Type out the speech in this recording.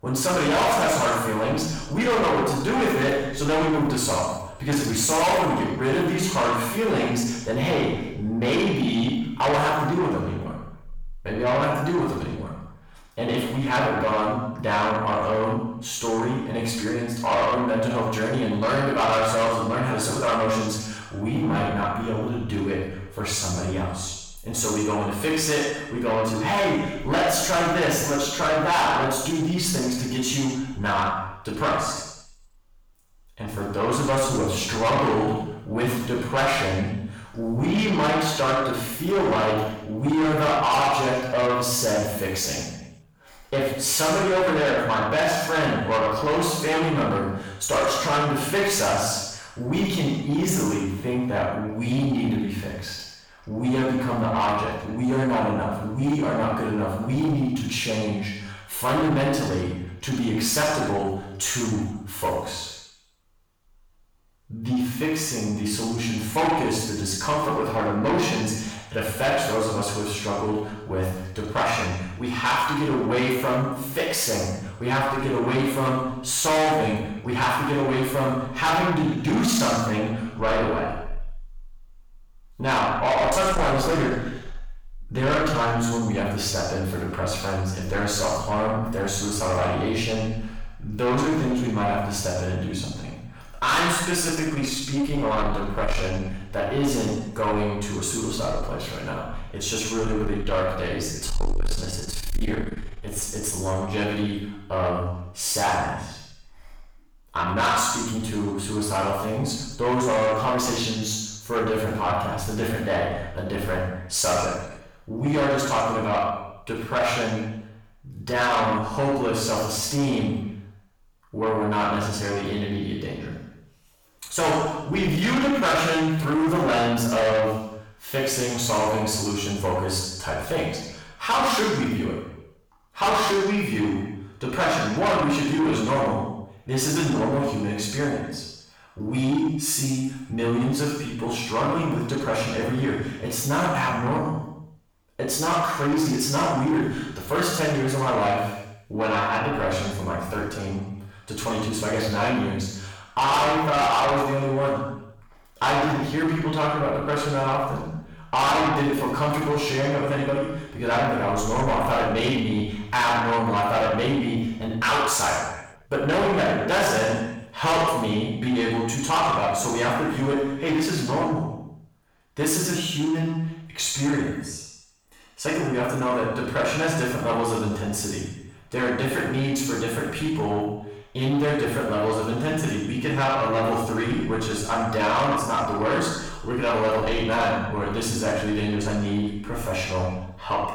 somebody else has hard feelings. We don't know what to do with it. So then we move to solve. Because if we solve and we get rid of these hard feelings, then hey, maybe I won't have to deal with them anymore. Maybe I won't have to deal with them anymore. And if we haven't gone down our own story and experienced our own mental health journey and learned about ourselves and learned how to sit with our emotions, we might not be able to do it for somebody else and so we go into fix it we go into hey let's try this let's try that let's do these things to get you not depressed and for those of us who have struggled with depression we might start to feel like we are the object of said fixing if somebody over there if my best friend or a close family member starts trying to fix us we can easily think that we need to be fixed we have become the object we are not enough we are not good enough we need to change fundamentally to be acceptable to folks the fixing the solution focus the discomfort with hard emotions it affects those of us who have struggled with depression we have to get away from fixing we have to get away from solving we have to get away from having to do something right away now, I'll, I'll touch more on this later. There are times when we have to step in for depressed friends. If there is self harm, if there is suicidal ideation, those are things we might have to step in and do something. I'm specifically speaking on depression that isn't going to a suicidal place right now. It's just really, really dark days. It's hopelessness, it's fear, it's, it's longevity of sadness. I'm not speaking to suicidal things. Those are conversations for a different podcast, a different day, a different subject. We are just talking about depression, down, hopeless self esteem, where we're not necessarily in immediate danger. So we view depression through the lens of fixing, solving, solution focused type of things. How should we view it? How should we view depression? One, we should view it as normal. This is a normal human experience. We see millions of people struggling with depression every year. It's not abnormal. It's not crazy. It's not weird. The first 10 years of my life when I had depression from like 13 to 22, so I guess nine years, I thought I was the only one. I didn't hear people talking about depression that often. I didn't feel comfortable sharing it with anybody because I didn't think I was normal. I thought it made me abnormal. I thought it made me an outsider. But knowing that it doesn't helped me be able to talk about it. So we have to view it hey, this is normal. This is a human experience. Secondly, we have to know that depression has different levels of intensity. There are different needs for different people in their different levels of intensity. We could have a level three, which is I'm down, it's not the worst. We could have a level eight, nine, where this is actually dangerous, I need professional help